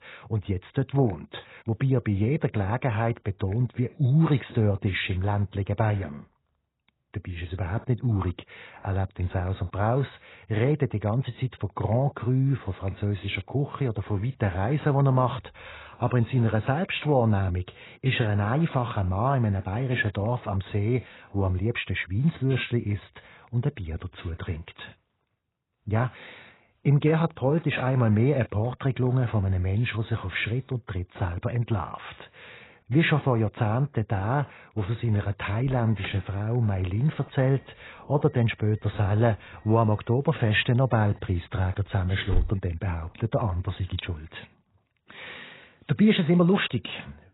und jetzt dort wohnt. Wobei er bei jeder Gelegenheit betont, wie urig dort ist im ländlichen Bayern. Dabei ist es überhaupt nicht urig. Er lebt in Saus und Braus, redet die ganze Zeit von Grand Cru, von französischer Küche oder von weiten Reisen, die er macht. Aber in seiner Selbstwahrnehmung ist er ein einfacher Mann in einem bayerischen Dorf am See, wo er am liebsten Schweinswürstchen isst und ein Bier dazu trinkt. Ja, im Gerhard Polt ist einmal mehr ein Porträt gelungen von einem Menschen, wo sich auf Schritt und Tritt selber entlarvt. Wie schon vor Jahrzehnten da, der sie seiner thailändische Frau Mailin erzählt, oder den später Selle, wo am Oktoberfest den Nobelpreisträger zusammenschlot und den behauptet, der andere sei Schuld. Dabei ist es immer lustig,